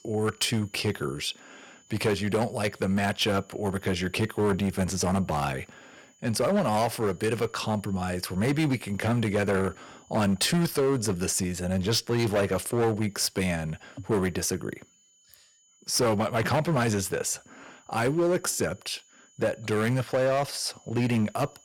or two kickers because you don't like the matchup or because your kicker or defense is on a buy. And so, I want to offer a bit of a compromise where maybe we can come together on two thirds of the season and just leave like a four week span where we disagree. So, my, my compromise is this I will accept that during the playoffs, leading up